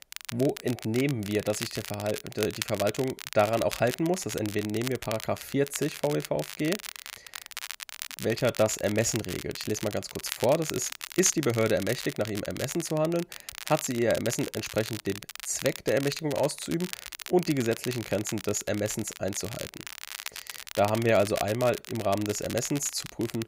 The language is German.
Wo entnehmen wir, dass sich die, die Verwaltung daran auch halten muss? Das entnehmen wir 40 VWVFG, welcher das Ermessen regelt. Ich lese mal ganz kurz vor. Das ist, ist die Behörde ermächtigt, nach ihrem Ermessen zu handeln? Hat sie ihr Ermessen entsprechend dem Zweck der Ermächtigung auszuüben und die gesetzlichen Grenzen des Ermessens einzuhalten? Da haben wir also einmal im Rahmen des Ermessens zu prüfen,